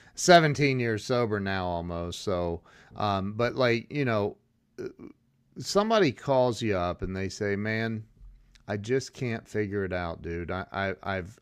17 years sober now almost so um but like you know somebody calls you up and they say man I just can't figure it out, dude. I, I, I've